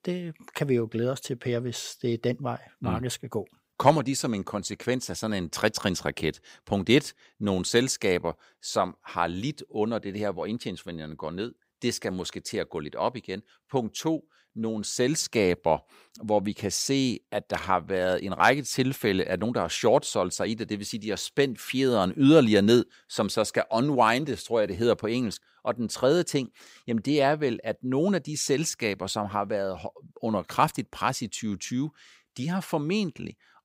det kan vi jo glæde os til, Per, hvis det er den vej, mm. markedet skal gå. Kommer de som en konsekvens af sådan en tritrinsraket? Punkt et, nogle selskaber, som har lidt under det her, hvor indtjeningsvinderne går ned, det skal måske til at gå lidt op igen. Punkt to, nogle selskaber, hvor vi kan se, at der har været en række tilfælde, af nogen, der har shortsolgt sig i det, det vil sige, at de har spændt fjederen yderligere ned, som så skal unwindes, tror jeg, det hedder på engelsk. Og den tredje ting, jamen det er vel, at nogle af de selskaber, som har været under kraftigt pres i 2020, de har formentlig